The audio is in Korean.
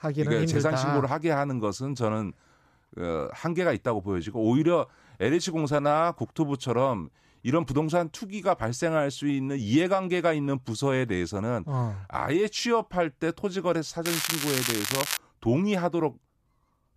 그러니까 재산신고를 하게 하는 것은 저는 한계가 있다고 보여지고 오히려 lh공사나 국토부처럼 이런 부동산 투기가 발생할 수 있는 이해관계가 있는 부서에 대해서는 어. 아예 취업할 때 토지거래 사전신고에 대해서 동의하도록